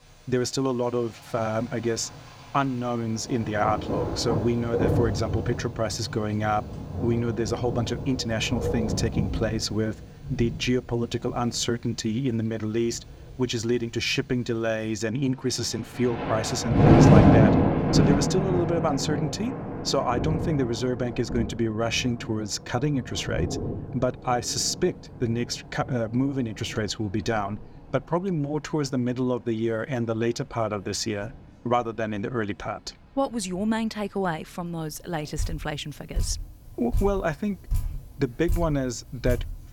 there is still a lot of, um, I guess, unknowns in the outlook. so we know that, for example, petrol prices going up. we know there's a whole bunch of international things taking place with the geopolitical uncertainty in the middle east, which is leading to shipping delays and increases in fuel prices and things like that. so there is still a little bit of uncertainty. so i don't think the reserve bank is going to be rushing towards cutting interest rates, but i suspect the next move in interest rates will be down, but probably more towards the middle of the year and the later part of this year rather than in the early part. what was your main takeaway from those latest inflation figures? well, i think the big one is that